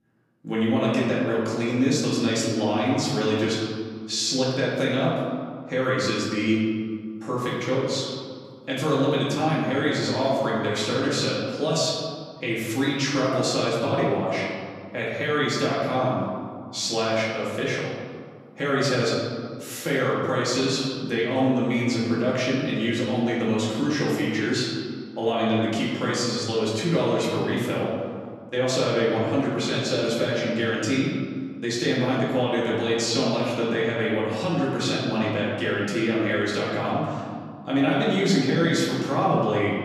when you want to get that real cleanness, those nice lines, really just slick that thing up. Harry's is the perfect choice and for a limited time harry's is offering their starter set plus a free travel size body wash at harry's.com slash official harry's has fair prices they own the means of production and use only the most crucial features allowing them to keep prices as low as $2 per refill they also have a 100% satisfaction guarantee they stand behind the quality of their blades so much that they have a 100% money back guarantee on harry's.com I mean, I've been using Harry's for probably,